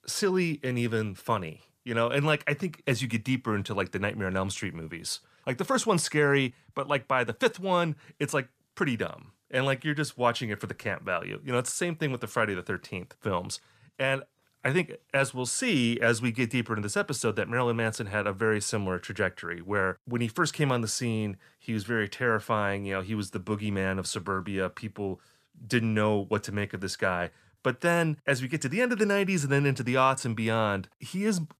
silly and even funny. You know, and like I think as you get deeper into like the nightmare on Elm Street movies, like the first one's scary, but like by the fifth one, it's like pretty dumb. And like you're just watching it for the camp value. You know, it's the same thing with the Friday the thirteenth films. And I think as we'll see as we get deeper into this episode, that Marilyn Manson had a very similar trajectory where when he first came on the scene, he was very terrifying. You know, he was the boogeyman of suburbia. People didn't know what to make of this guy. But then, as we get to the end of the 90s and then into the aughts and beyond, he is